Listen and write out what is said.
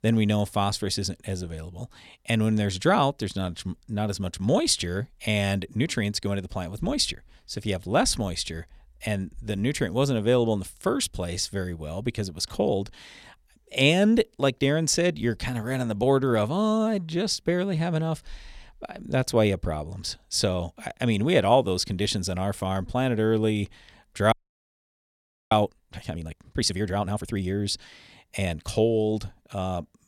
then we know phosphorus isn't as available and when there's drought there's not not as much moisture and nutrients go into the plant with moisture so if you have less moisture and the nutrient wasn't available in the first place very well because it was cold and like darren said you're kind of right on the border of oh i just barely have enough that's why you have problems so i mean we had all those conditions on our farm planted early drought i mean like Pretty severe drought now for three years, and cold. Uh,